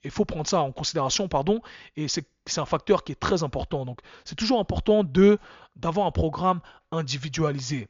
et il faut prendre ça en considération pardon et c'est, c'est un facteur qui est très important. Donc c'est toujours important de d'avoir un programme individualisé.